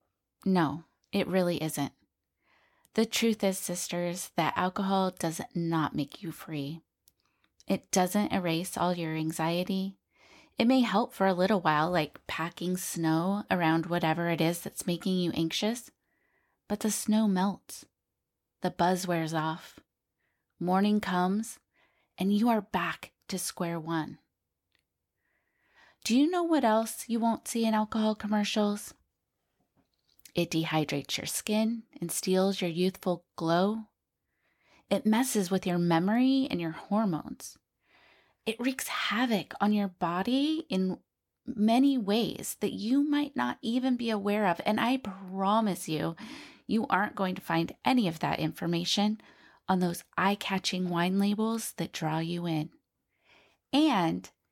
No, it really isn't. The truth is, sisters, that alcohol does not make you free. It doesn't erase all your anxiety. It may help for a little while, like packing snow around whatever it is that's making you anxious. But the snow melts. The buzz wears off. Morning comes and you are back to square one. Do you know what else you won't see in alcohol commercials? It dehydrates your skin and steals your youthful glow. It messes with your memory and your hormones. It wreaks havoc on your body in many ways that you might not even be aware of. And I promise you, you aren't going to find any of that information on those eye catching wine labels that draw you in. And